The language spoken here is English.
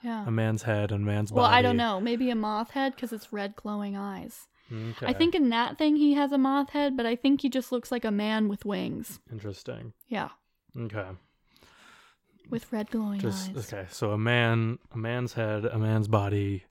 Yeah. A man's head and man's well, body. Well, I don't know. Maybe a moth head because it's red glowing eyes. Okay. I think in that thing he has a moth head, but I think he just looks like a man with wings. Interesting. Yeah. Okay. With red glowing just, eyes. Okay, so a man, a man's head, a man's body,